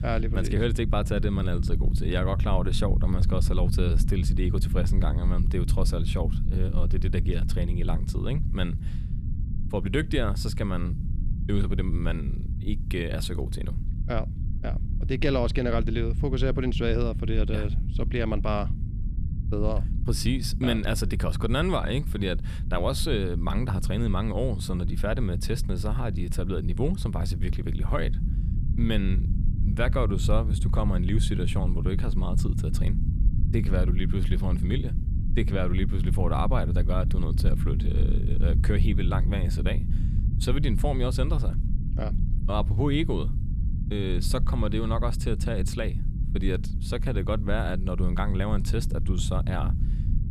man skal helst ikke bare tage det, man er altid god til. Jeg er godt klar over, at det er sjovt, og man skal også have lov til at stille sit ego til en gang. Men det er jo trods alt sjovt, og det er det, der giver træning i lang tid. Ikke? Men for at blive dygtigere, så skal man øve sig på det, man ikke er så god til endnu. Ja, ja. og det gælder også generelt i livet. Fokusere på dine svagheder, fordi at, ja. så bliver man bare... Bedre. Præcis, men ja. altså det kan også gå den anden vej, ikke? fordi at, der er jo også øh, mange, der har trænet i mange år, så når de er færdige med testene, så har de etableret et niveau, som faktisk er virkelig, virkelig højt. Men hvad gør du så, hvis du kommer i en livssituation, hvor du ikke har så meget tid til at træne? Det kan være, at du lige pludselig får en familie. Det kan være, at du lige pludselig får et arbejde, der gør, at du er nødt til at flytte, øh, øh, køre hele langt hver eneste dag. Så vil din form jo også ændre sig. Ja. Og på hovedet, øh, så kommer det jo nok også til at tage et slag, fordi at, så kan det godt være, at når du engang laver en test, at du så er